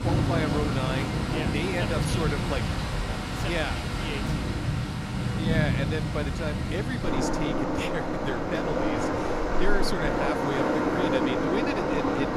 on row nine. Yeah. P17, they end up sort of like. Yeah. P17, yeah. P18. Yeah. Yeah, and then by the time everybody's taken their their penalties, they're sort of halfway up the grid. I mean, the way that it it it,